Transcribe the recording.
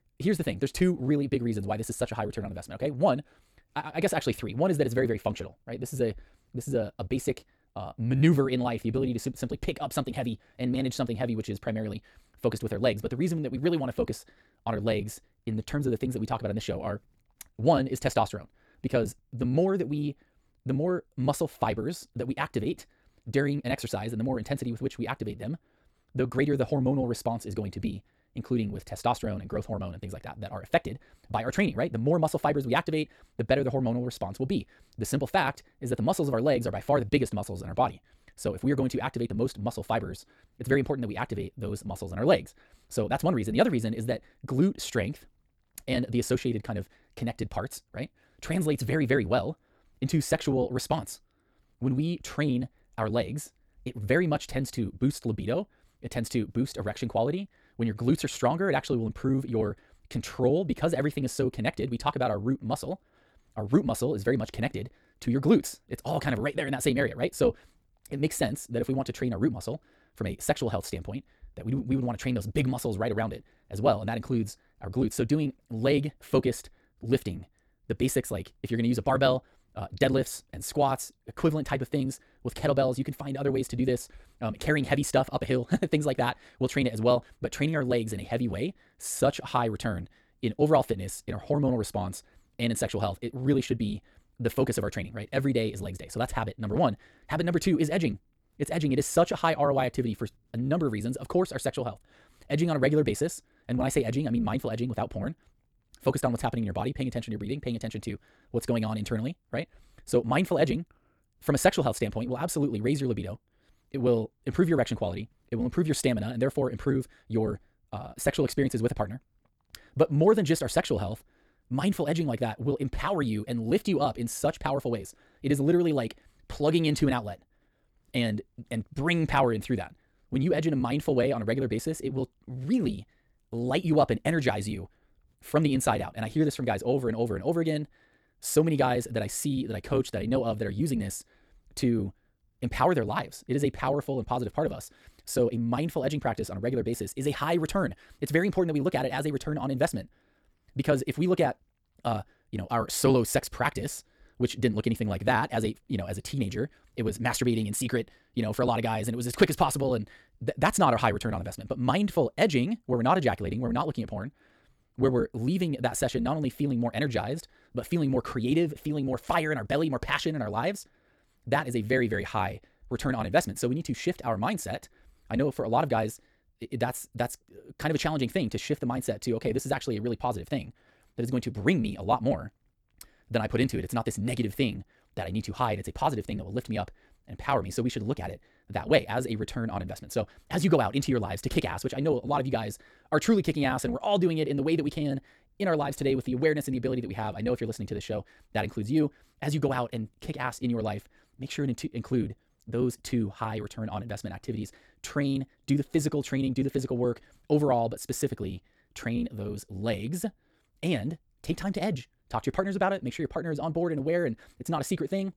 here's the thing there's two really big reasons why this is such a high return on investment okay one i, I guess actually three one is that it's very very functional right this is a this is a, a basic uh, maneuver in life the ability to sim- simply pick up something heavy and manage something heavy which is primarily focused with our legs but the reason that we really want to focus on our legs, in the terms of the things that we talk about on this show, are one is testosterone. Because the more that we, the more muscle fibers that we activate during an exercise and the more intensity with which we activate them, the greater the hormonal response is going to be, including with testosterone and growth hormone and things like that that are affected by our training, right? The more muscle fibers we activate, the better the hormonal response will be. The simple fact is that the muscles of our legs are by far the biggest muscles in our body. So, if we are going to activate the most muscle fibers, it's very important that we activate those muscles in our legs. So, that's one reason. The other reason is that glute strength and the associated kind of connected parts, right, translates very, very well into sexual response. When we train, our legs, it very much tends to boost libido. It tends to boost erection quality. When your glutes are stronger, it actually will improve your control because everything is so connected. We talk about our root muscle. Our root muscle is very much connected to your glutes. It's all kind of right there in that same area, right? So it makes sense that if we want to train our root muscle from a sexual health standpoint, that we would want to train those big muscles right around it as well and that includes our glutes so doing leg focused lifting the basics like if you're going to use a barbell uh, deadlifts and squats equivalent type of things with kettlebells you can find other ways to do this um, carrying heavy stuff up a hill things like that will train it as well but training our legs in a heavy way such a high return in overall fitness, in our hormonal response, and in sexual health, it really should be the focus of our training, right? Every day is legs day. So that's habit number one. Habit number two is edging. It's edging. It is such a high ROI activity for a number of reasons. Of course, our sexual health, edging on a regular basis. And when I say edging, I mean mindful edging without porn, focused on what's happening in your body, paying attention to your breathing, paying attention to what's going on internally, right? So, mindful edging from a sexual health standpoint will absolutely raise your libido. It will improve your erection quality. It will improve your stamina and therefore improve your uh, sexual experiences with a partner. But more than just our sexual health, mindful edging like that will empower you and lift you up in such powerful ways. It is literally like plugging into an outlet and and bring power in through that. When you edge in a mindful way on a regular basis, it will really light you up and energize you from the inside out. And I hear this from guys over and over and over again. So many guys that I see, that I coach, that I know of that are using this to empower their lives. It is a powerful and positive part of us. So a mindful edging practice on a regular basis is a high return. It's very important that we look at it as a return on investment, because if we look at, uh, you know, our solo sex practice, which didn't look anything like that as a, you know, as a teenager, it was masturbating in secret, you know, for a lot of guys. And it was as quick as possible. And th- that's not a high return on investment, but mindful edging where we're not ejaculating, where we're not looking at porn where we're leaving that session not only feeling more energized but feeling more creative, feeling more fire in our belly, more passion in our lives. That is a very very high return on investment. So we need to shift our mindset. I know for a lot of guys it, it, that's that's kind of a challenging thing to shift the mindset to, okay, this is actually a really positive thing that is going to bring me a lot more than I put into it. It's not this negative thing that I need to hide. It's a positive thing that will lift me up and empower me. So we should look at it that way as a return on investment. So as you go out into your lives to kick ass, which I know a lot of you guys are truly kicking ass, and we're all doing it in the way that we can in our lives today with the awareness and the ability that we have. I know if you're listening to this show, that includes you. As you go out and kick ass in your life, make sure and intu- include. Those two high return on investment activities. Train, do the physical training, do the physical work overall, but specifically train those legs and take time to edge. Talk to your partners about it. Make sure your partner is on board and aware and it's not a secret thing.